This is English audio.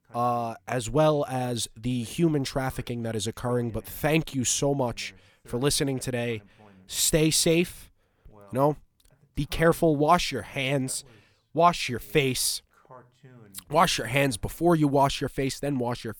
uh, as well as the human trafficking that is occurring but thank you so much for listening today stay safe you know be careful wash your hands wash your face wash your hands before you wash your face then wash your